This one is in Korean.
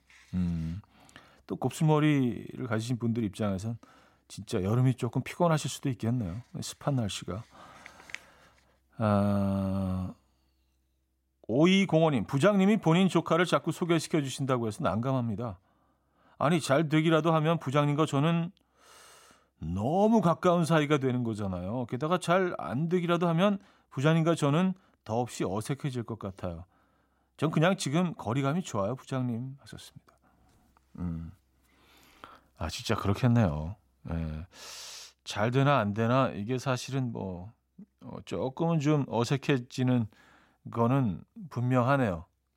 또 곱슬머리를 가지신 분들 입장에서는 진짜 여름이 조금 피곤하실 수도 있겠네요. 습한 날씨가. 어, 오이 공원님, 부장님이 본인 조카를 자꾸 소개시켜 주신다고 해서 난감합니다. 아니, 잘 되기라도 하면 부장님과 저는 너무 가까운 사이가 되는 거잖아요. 게다가 잘안 되기라도 하면 부장님과 저는 더없이 어색해질 것 같아요. 전 그냥 지금 거리감이 좋아요, 부장님. 하셨습니다. 음. 아, 진짜 그렇겠네요. 네. 잘 되나 안 되나, 이게 사실은 뭐, 어, 조금은 좀 어색해지는 거는 분명하네요.